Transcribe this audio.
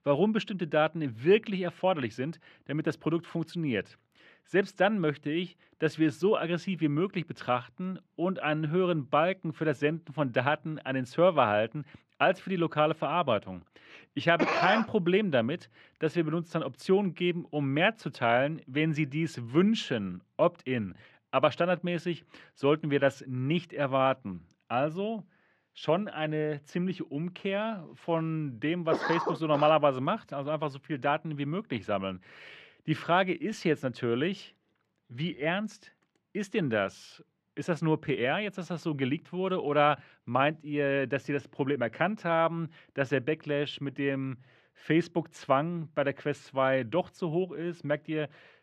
warum bestimmte Daten wirklich erforderlich sind, damit das Produkt funktioniert. Selbst dann möchte ich, dass wir es so aggressiv wie möglich betrachten und einen höheren Balken für das Senden von Daten an den Server halten als für die lokale Verarbeitung. Ich habe kein Problem damit, dass wir Benutzern Optionen geben, um mehr zu teilen, wenn sie dies wünschen, Opt-in, aber standardmäßig sollten wir das nicht erwarten. Also schon eine ziemliche Umkehr von dem, was Facebook so normalerweise macht, also einfach so viel Daten wie möglich sammeln. Die Frage ist jetzt natürlich, wie ernst ist denn das? Ist das nur PR jetzt, dass das so gelegt wurde? Oder meint ihr, dass Sie das Problem erkannt haben, dass der Backlash mit dem Facebook-Zwang bei der Quest 2 doch zu hoch ist? Merkt ihr,